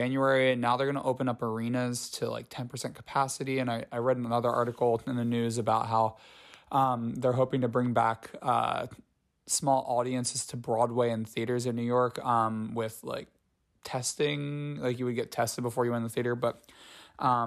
and now they're going to open up arenas to like ten percent capacity and I, I read another article in the news about how um, they're hoping to bring back uh, small audiences to Broadway and theaters in New York um, with like testing like you would get tested before you went to the theater but